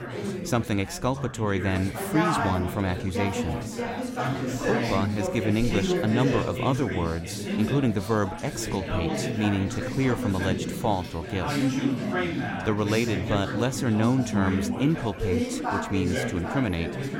Something exculpatory then frees one from accusations culpa has given English a number of other words including the verb exculpate meaning to clear from alleged fault or guilt the related but lesser known terms inculpate which means to incriminate